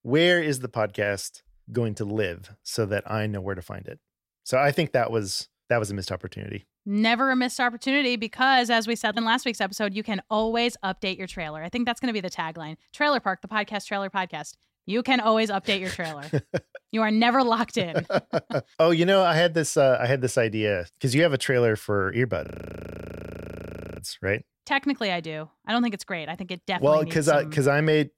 Where is the podcast going to live so that I know where to find it? So I think that was that was a missed opportunity never a missed opportunity because as we said in last week's episode you can always update your trailer i think that's going to be the tagline trailer park the podcast trailer podcast you can always update your trailer you are never locked in oh you know i had this uh, i had this idea because you have a trailer for earbuds right technically i do i don't think it's great i think it definitely well because i because i made